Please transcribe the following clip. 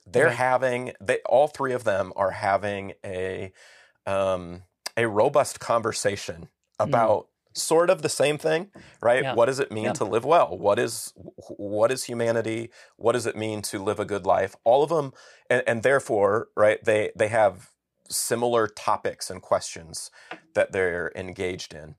They're right. having they all three of them are having a um, a robust conversation about mm. sort of the same thing, right? Yeah. What does it mean yep. to live well? What is what is humanity? What does it mean to live a good life? All of them, and, and therefore, right they they have similar topics and questions that they're engaged in.